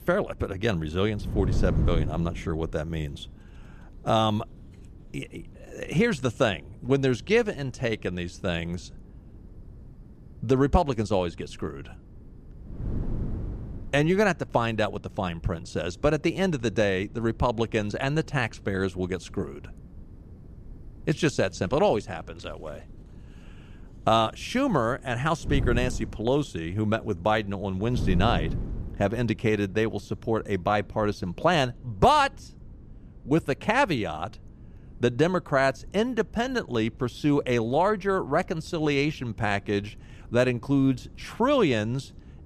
fairly but again resilience 47 billion i'm not sure what that means um, here's the thing when there's give and take in these things the republicans always get screwed and you're going to have to find out what the fine print says but at the end of the day the republicans and the taxpayers will get screwed it's just that simple it always happens that way uh, Schumer and House Speaker Nancy Pelosi, who met with Biden on Wednesday night, have indicated they will support a bipartisan plan, but with the caveat the Democrats independently pursue a larger reconciliation package that includes trillions